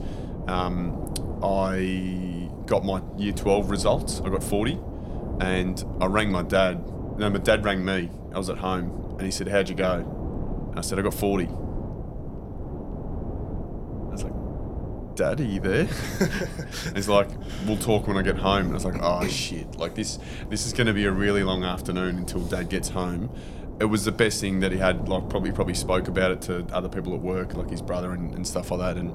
um, I got my year 12 results. I got 40 and I rang my dad. No, my dad rang me. I was at home and he said, how'd you go? And I said, I got 40. I was like, Dad, are you there? and he's like, we'll talk when I get home. And I was like, oh shit! Like this, this is going to be a really long afternoon until Dad gets home. It was the best thing that he had. Like probably, probably spoke about it to other people at work, like his brother and, and stuff like that. And